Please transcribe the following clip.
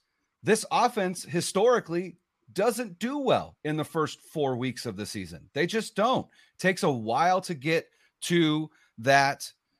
this offense historically doesn't do well in the first 4 weeks of the season they just don't it takes a while to get to that